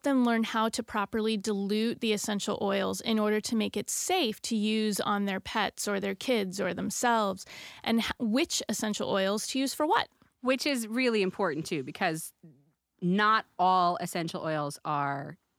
them learn how to properly dilute the essential oils in order to make it safe to use on their pets or their kids or themselves, and h- which essential oils to use for what. Which is really important, too, because not all essential oils are,